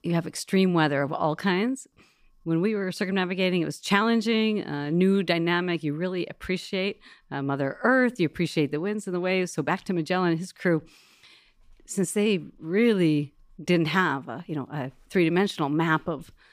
you have extreme weather of all kinds when we were circumnavigating it was challenging a new dynamic you really appreciate uh, mother earth you appreciate the winds and the waves so back to magellan and his crew since they really didn't have a you know a three-dimensional map of